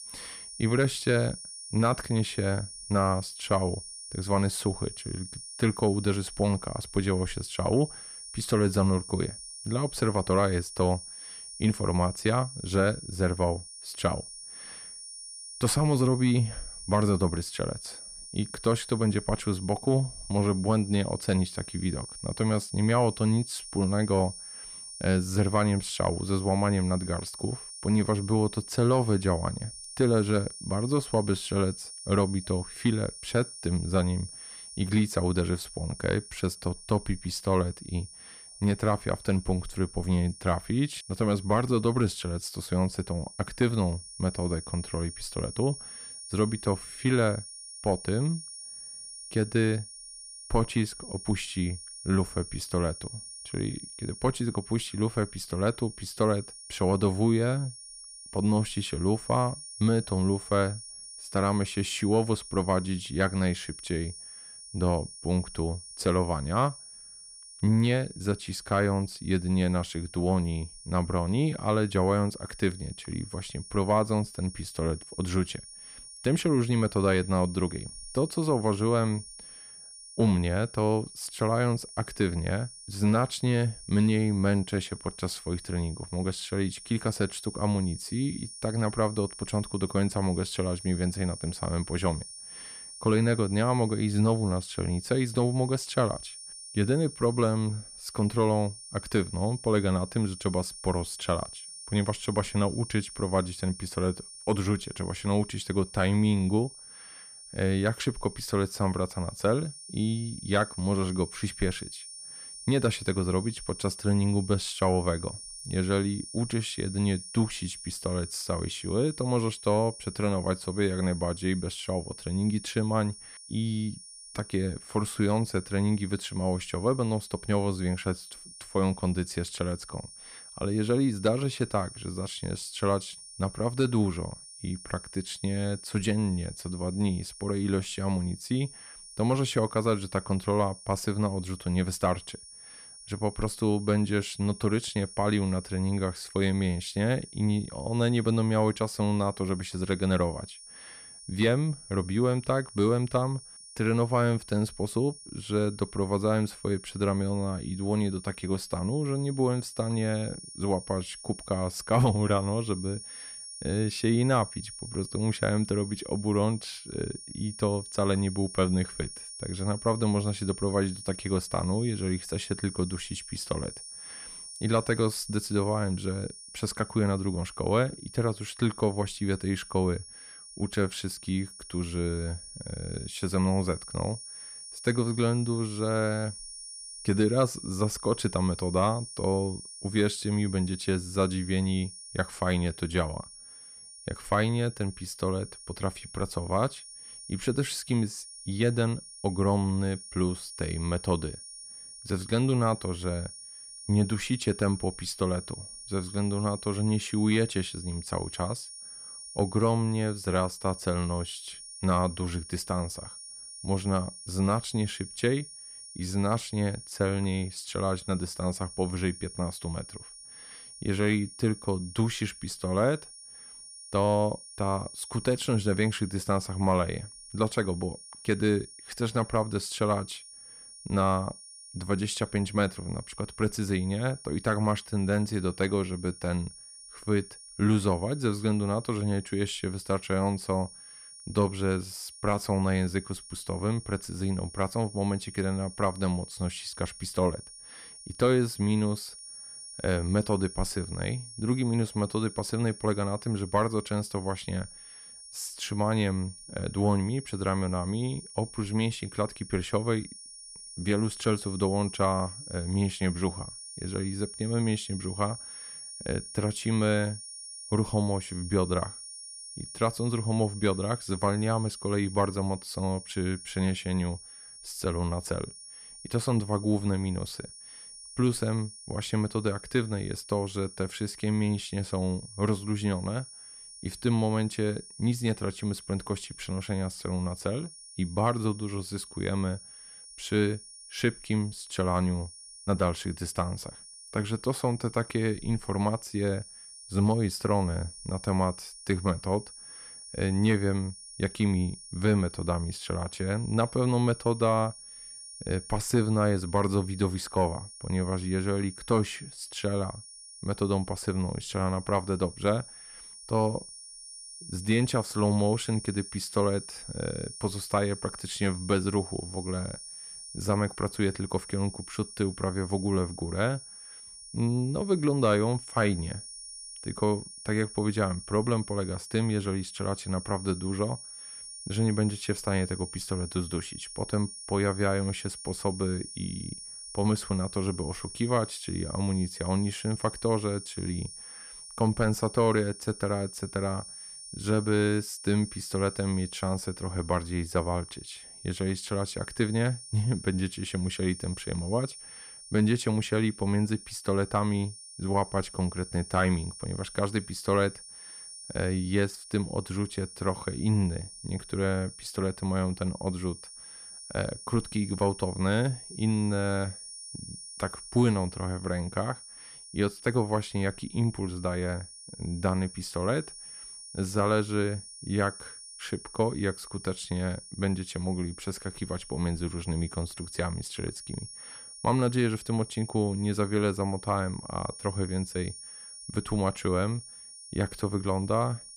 i wreszcie natknie się na strzał tzw. Tak suchy, czyli tylko uderzy spłonka, a spodziewał się strzału, pistolet zanurkuje. Dla obserwatora jest to informacja, że zerwał strzał. To samo zrobi bardzo dobry strzelec i ktoś kto będzie patrzył z boku może błędnie ocenić taki widok. Natomiast nie miało to nic wspólnego z zerwaniem strzału, ze złamaniem nadgarstków, ponieważ było to celowe działanie. Tyle że bardzo słaby strzelec robi to chwilę przed tym, zanim iglica uderzy w spłonkę, przez to topi pistolet i nie trafia w ten punkt, który powinien trafić. Natomiast bardzo dobry strzelec stosujący tą aktywną metodę kontroli pistoletu, zrobi to w chwilę po tym, kiedy pocisk opuści lufę pistoletu. Czyli kiedy pocisk opuści lufę pistoletu, pistolet przeładowuje, podnosi się lufa. My tą lufę staramy się siłowo sprowadzić jak najszybciej do punktu celowania. Nie zaciskając jedynie naszych dłoni na broni, ale działając aktywnie, czyli właśnie prowadząc ten pistolet w odrzucie. Tym się różni metoda jedna od drugiej. To co zauważyłem u mnie, to strzelając aktywnie, znacznie mniej męczę się podczas swoich treningów. Mogę strzelić kilkaset sztuk amunicji, i tak naprawdę od początku do końca mogę strzelać mniej więcej na tym samym poziomie. Kolejnego dnia mogę iść znowu na strzelnicę i znowu mogę strzelać. Jedyny problem z kontrolą aktywną polega na tym, że trzeba sporo strzelać, ponieważ trzeba się nauczyć prowadzić ten pistolet w odrzucie. Trzeba się nauczyć tego timingu, jak szybko pistolet sam wraca na cel i jak możesz go przyspieszyć. Nie da się tego zrobić podczas treningu bezstrzałowego. Jeżeli uczysz się jedynie dusić pistolet z całej siły, to możesz to przetrenować sobie jak najbardziej bezstrzałowo. Treningi trzymań i. Takie forsujące treningi wytrzymałościowe będą stopniowo zwiększać tw- Twoją kondycję strzelecką. Ale jeżeli zdarzy się tak, że zaczniesz strzelać naprawdę dużo i praktycznie codziennie, co dwa dni spore ilości amunicji, to może się okazać, że ta kontrola pasywna odrzutu nie wystarczy. Że po prostu będziesz notorycznie palił na treningach swoje mięśnie i nie, one nie będą miały czasu na to, żeby się zregenerować. Wiem, robiłem tak, byłem tam. Trenowałem w ten sposób, że doprowadzałem swoje przedramiona i dłonie do takiego stanu, że nie byłem w stanie złapać kubka z kawą rano, żeby się jej napić. Po prostu musiałem to robić oburącz i to wcale nie był pewny chwyt. Także naprawdę można się doprowadzić do takiego stanu, jeżeli chce się tylko dusić pistolet. I dlatego zdecydowałem, że przeskakuję na drugą szkołę, i teraz już tylko właściwie tej szkoły. Uczę wszystkich, którzy się ze mną zetkną, z tego względu, że kiedy raz zaskoczy ta metoda, to uwierzcie mi, będziecie zadziwieni, jak fajnie to działa, jak fajnie ten pistolet potrafi pracować. I przede wszystkim jest jeden ogromny plus tej metody. Ze względu na to, że nie dusicie tempo pistoletu, ze względu na to, że nie siłujecie się z nim cały czas. Ogromnie wzrasta celność na dużych dystansach. Można znacznie szybciej i znacznie celniej strzelać na dystansach powyżej 15 metrów. Jeżeli tylko dusisz pistolet, to ta skuteczność na większych dystansach maleje. Dlaczego? Bo kiedy chcesz naprawdę strzelać na 25 metrów, na przykład precyzyjnie, to i tak masz tendencję do tego, żeby ten chwyt. Luzować, ze względu na to, że nie czujesz się wystarczająco dobrze z pracą na języku spustowym, precyzyjną pracą, w momencie, kiedy naprawdę mocno ściskasz pistolet. I to jest minus metody pasywnej. Drugi minus metody pasywnej polega na tym, że bardzo często właśnie z trzymaniem dłońmi przed ramionami, oprócz mięśni klatki piersiowej, wielu strzelców dołącza mięśnie brzucha. Jeżeli zepniemy mięśnie brzucha, tracimy... Ruchomość w biodrach. I tracąc ruchomość w biodrach, zwalniamy z kolei bardzo mocno przy przeniesieniu z celu na cel. I to są dwa główne minusy. Plusem, właśnie metody aktywnej jest to, że te wszystkie mięśnie są rozluźnione i w tym momencie nic nie tracimy z prędkości przenoszenia z celu na cel, i bardzo dużo zyskujemy przy szybkim strzelaniu na dalszych dystansach. Także to są te takie informacje, z mojej strony na temat tych metod, nie wiem jakimi wy metodami strzelacie. Na pewno metoda pasywna jest bardzo widowiskowa, ponieważ jeżeli ktoś strzela metodą pasywną i strzela naprawdę dobrze, to zdjęcia w slow motion, kiedy pistolet pozostaje praktycznie w bezruchu, w ogóle zamek pracuje tylko w kierunku przód, tył prawie w ogóle w górę, no wyglądają fajnie. Tylko tak jak powiedziałem, problem polega z tym, jeżeli strzelacie naprawdę dużo, że nie będziecie w stanie tego pistoletu zdusić. Potem pojawiają się sposoby i pomysły na to, żeby oszukiwać, czyli amunicja o niższym faktorze, czyli kompensatory, etc., etc., żeby z tym pistoletem mieć szansę trochę bardziej zawalczyć. Jeżeli strzelacie aktywnie, nie będziecie się musieli tym przejmować. Będziecie musieli pomiędzy pistoletami złapać konkretny timing, ponieważ każdy pistolet jest w tym odrzucie trochę inny. Niektóre pistolety mają ten odrzut krótki i gwałtowny, inne tak płyną trochę w rękach. I od tego właśnie, jaki impuls daje dany pistolet, zależy jak szybko, i jak skutecznie będziecie mogli przeskakiwać pomiędzy różnymi konstrukcjami strzeleckimi. Mam nadzieję, że w tym odcinku nie za wiele zamotałem, a trochę więcej wytłumaczyłem, jak to wygląda